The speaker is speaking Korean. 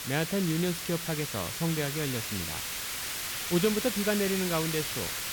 매아탄 유년스퀘어 팍에서 성대하게 열렸습니다. 오전부터 비가 내리는 가운데서도